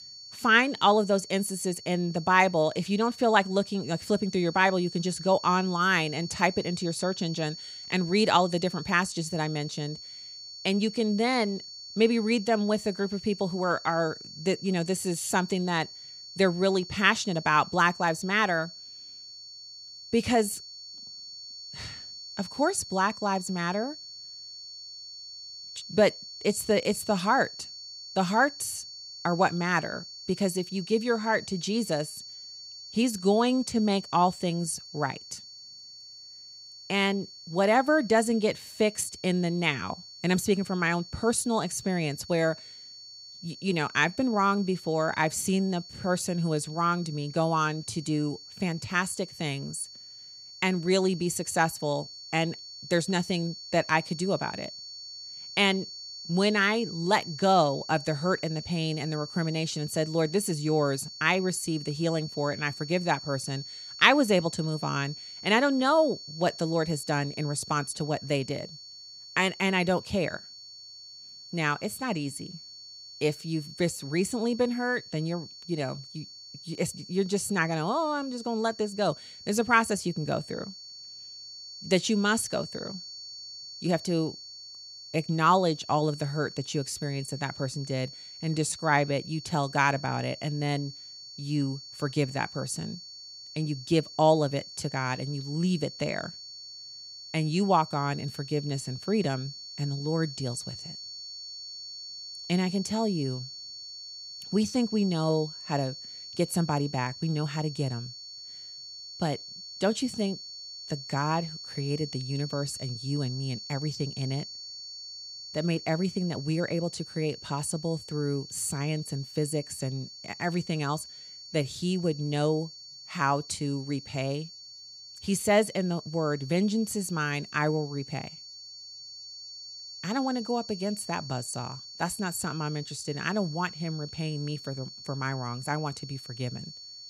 find all of those instances in the Bible. If you don't feel like looking like flipping through your Bible, you can just go online and type it into your search engine and read all of the different passages that I mentioned. And you can then maybe read them with a group of people who are are that you know this is something that they're really passionate about, Black Lives Matter. Because of course Black Lives Matter, but it's the it's the heart. The hearts are what matter. Because if you give your heart to Jesus, he's going to make all things right. And whatever doesn't get fixed in the now, and I'm speaking from my own personal experience where, you know, I've been wronged before. I've seen the person who has wronged me go on to do fantastic things and really be successful. And there's nothing that I could do about it. And when I let go of the hurt and the pain and the recrimination and said, "Lord, this is yours," I received the healing for it, and I forgive that person. I was able to move on, and I don't know what the Lord has done in response to what they did, and and I don't care. Now it's not easy. If you've just recently been hurt, then you're you know you you're just not going. to Oh, I'm just going to let this go. There's a process you can go through that you must go through. You have to. Acknowledge all of the hurt that you experienced that that person did and describe it. You tell God about it and then you forgive that person and you give all of it to God and you leave it there and you walk on in forgiveness and freedom and the Lord deals with it. And I can tell you, we think we know how to get somebody back, we know how to get them. But don't you think the God who created the universe and you and me and everything in it? That made everything that we are able to create possible through science and physics and everything else that he would know how to repay. He says in the word, Vengeance is mine, I will repay. I don't wanna go up against that buzzsaw. That's not something I'm interested in. I don't want him repaying me for, the, for my wrongs. I wanna be forgiven.